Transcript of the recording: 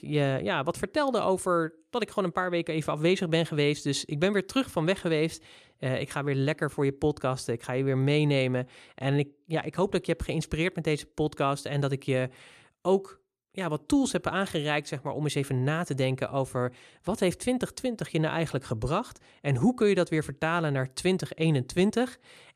je ja, wat vertelde over. dat ik gewoon een paar weken even afwezig ben geweest. Dus ik ben weer terug van weg geweest. Uh, ik ga weer lekker voor je podcasten. Ik ga je weer meenemen. En ik, ja, ik hoop dat je hebt geïnspireerd met deze podcast en dat ik je ook. Ja, wat tools hebben aangereikt, zeg maar, om eens even na te denken over wat heeft 2020 je nou eigenlijk gebracht? En hoe kun je dat weer vertalen naar 2021?